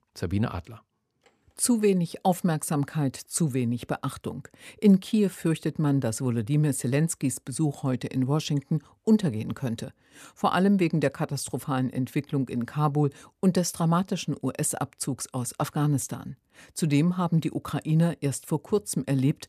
Sabine Adler. Zu wenig Aufmerksamkeit, zu wenig Beachtung. In Kiew fürchtet man, dass Volodymyr Selenskis Besuch heute in Washington untergehen könnte, vor allem wegen der katastrophalen Entwicklung in Kabul und des dramatischen US-Abzugs aus Afghanistan. Zudem haben die Ukrainer erst vor kurzem erlebt,